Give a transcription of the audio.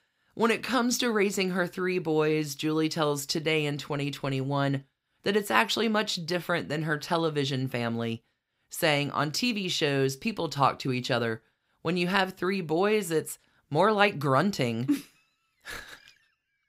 When it comes to raising her three boys, Julie tells today in 2021 that it's actually much different than her television family, saying on TV shows, people talk to each other. When you have three boys, it's more like grunting.